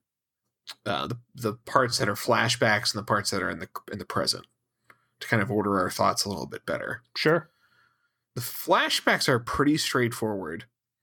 the the parts that are flashbacks and the parts that are in the in the present to kind of order our thoughts a little bit better. Sure, the flashbacks are pretty straightforward.